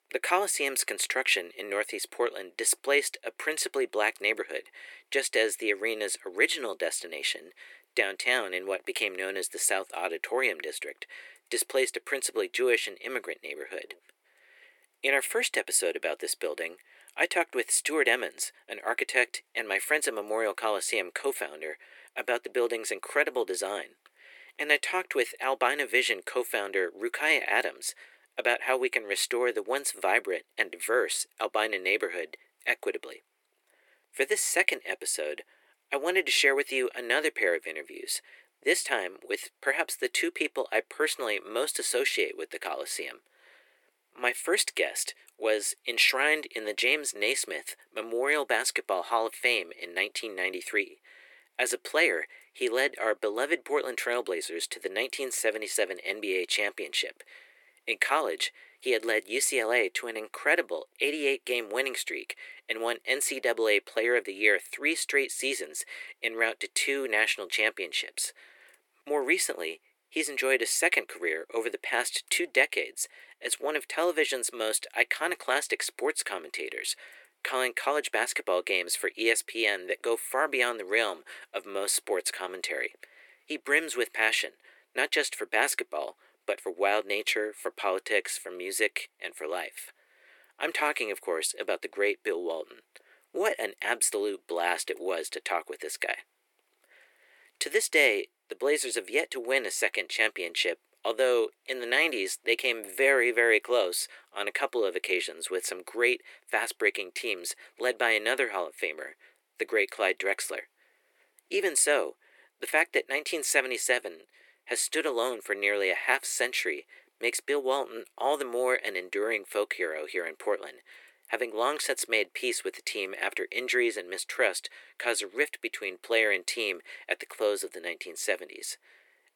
the Coliseum's construction in Northeast Portland displaced a principally black neighborhood, just as the arena's original destination, downtown in what became known as the South Auditorium District, displaced a principally Jewish and immigrant neighborhood. In our first episode about this building, I talked with Stuart Emmons, an architect and my friends at Memorial Coliseum co founder, about the building's incredible design. And I talked with Albina Vision co founder Rukaya Adams. About how we can restore the once vibrant and diverse Albina neighborhood equitably. For this second episode, I wanted to share with you another pair of interviews, this time with perhaps the two people I personally most associate with the Coliseum. My first guest was enshrined in the James Naismith Memorial Basketball Hall of Fame in 1993. As a player, he led our beloved Portland Trailblazers to the 1977 NBA Championship. In college, he had led UCLA to an incredible 88 game winning streak and won NCAA Player of the Year three straight seasons en route to two national championships. More recently, he's enjoyed a second career over the past two decades as one of television's most iconoclastic sports commentators, calling college basketball games for ESPN that go far beyond the realm of most sports commentary. He brims with passion, not just for basketball. But for wild nature, for politics, for music, and for life. I'm talking, of course, about the great Bill Walton. What an absolute blast it was to talk with this guy. To this day, the Blazers have yet to win a second championship, although in the 90s, they came very, very close on a couple of occasions with some great, fast breaking teams led by another Hall of Famer, the great Clyde Drexler. Even so, the fact that 1977 has stood alone for nearly a half century makes Bill Walton all the more an enduring folk hero here in Portland having long since made peace with the team after injuries and mistrust caused a rift between player and team at the close of the 1970s